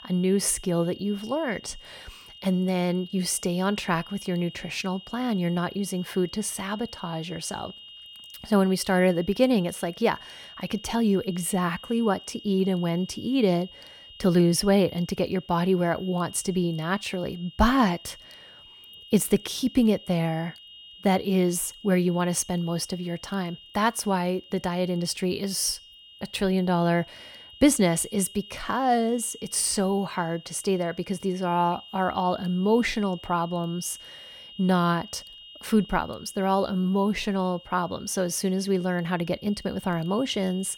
a new skill that you've learned. And then you stay on track with your nutritional plan. You're not using food to sabotage yourself. So, when we started at the beginning, it's like, yeah, I could tell you exactly what to eat and when to eat it to lose weight and to get your body where it wants to be naturally. But it's the keeping it there that is where you want to spend most of your time. That's why the diet industry is a trillion dollar business is because it's so hard to stay there because these are all, are all emotional problems not food problems they're all emotional problems so as soon as we learn how to get intimate with our emotions